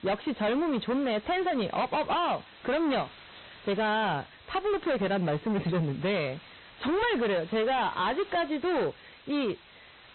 역시 젊음이 좋네 텐션이 업업업 그럼요 제가 파블로프의 계란 말씀을 드렸는데 정말 그래요 제가 아직까지도 이